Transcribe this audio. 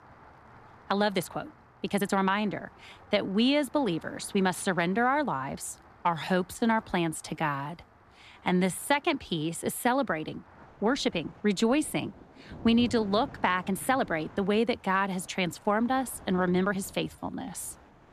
I love this quote because it's a reminder that we as believers, we must surrender our lives, our hopes, and our plans to God. And the second piece is celebrating, worshiping, rejoicing. We need to look back and celebrate the way that God has transformed us and remember his faithfulness.